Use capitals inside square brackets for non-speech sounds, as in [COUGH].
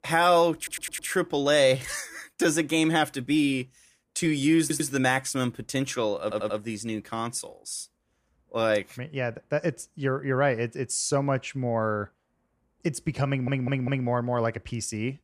how aaa [LAUGHS] does a game have to be to use the maximum potential of these new consoles like I mean, yeah that, it's you're, you're right it, it's so much more it's becoming more and more like a pc